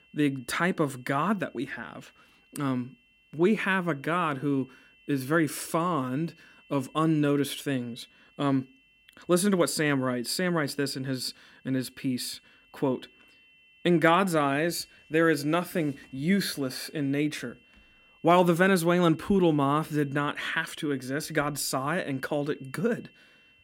the type of God that we have. Um, we have a God who is very fond of unnoticed things. Um, listen to what sam writes sam writes this in his, in his piece quote in god's eyes there is nothing useless in nature while the venezuelan poodle moth did not have to exist god saw it and called it good